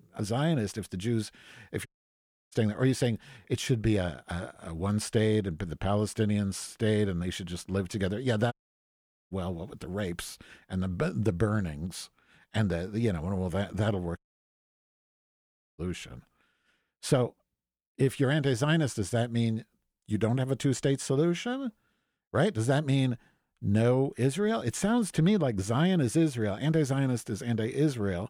Zionist if the Jews if you're staying there? Or are you saying it should be a, a, a one state and the Palestinians state and they should just live together? Yeah, that'll well. What with the rapes and the the burnings and the you know, well that that'll work solution. So if you're anti Zionist, does that mean you don't have a two state solution? Right? Does that mean No Israel? It sounds to me like Zion is Israel. Anti Zionist is anti Israel.